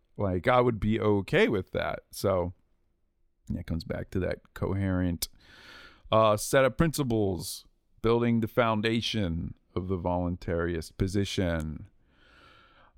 Like, I would be okay with that. So, yeah, it comes back to that coherent uh, set of principles, building the foundation of the voluntarist position.